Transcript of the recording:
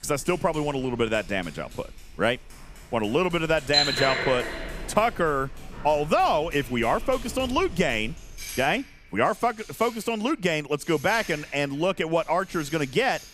I still probably want a little bit of that damage output, right? Want a little bit of that damage output. Tucker although if we are focused on loot gain okay if we are fo- focused on loot gain let's go back and, and look at what archer is going to get